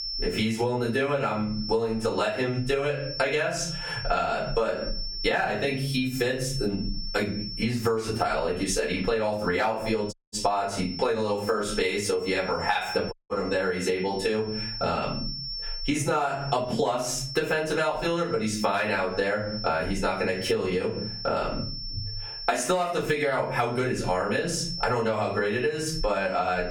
if he's willing to do it I'm willing to let him do it I guess uh but yeah I think he fits and he's versatile like you said he played all three outfield spots he played a little first base so if you ever have to put him there he's able to um he's not a plus defensive outfielder but he's fine out there uh he's not going to kill you um I still have to figure out how good his arm is i don't know how great it is but